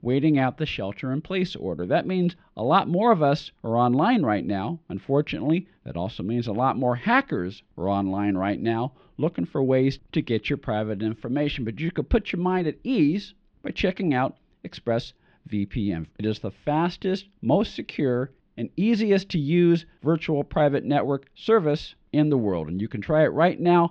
waiting out the shelter-in-place order. That means a lot more of us are online right now. Unfortunately, that also means a lot more hackers are online right now looking for ways to get your private information. But you could put your mind at ease by checking out ExpressVPN. It is the fastest, most secure and easiest-to-use virtual private network service in the world. And you can try it right now